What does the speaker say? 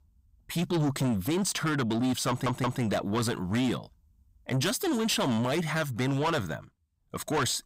People who convinced her to believe something that wasn't real. And Justin Winchell might have been one of them. Of course,